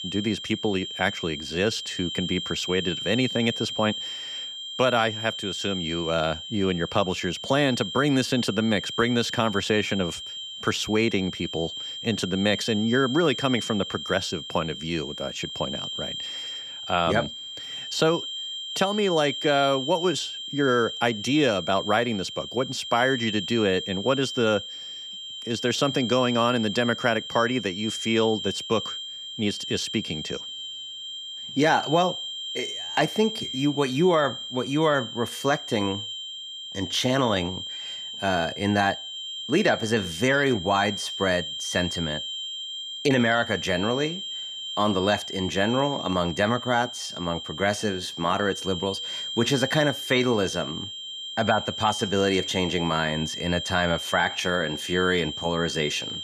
do these people actually exist who can be persuaded of anything at this point? But I have to assume you, uh, you and your publishers plan to bring this into the mix, bring this conversation of persuading people into the mix and you're really coming from the progressive point of view that i should point out right um, yep. so tell me like uh, what was your idea about writing this book what inspired you to do it and what is the is there something going on in the democratic party that you feel this book needs to, is speaking to yeah well i think you what you are what you are reflecting and channeling uh in that Lead up is a very widespread sentiment in America generally, on the left in general, among Democrats, among progressives, moderates, liberals, which is a kind of fatalism about the possibility of changing minds in a time of fracture and fury and polarization.